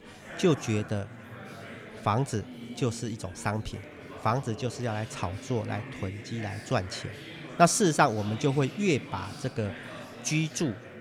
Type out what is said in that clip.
，就觉得房子就是一种商品，房子就是要来炒作、来囤积、来赚钱。那事实上，我们就会越把这个居住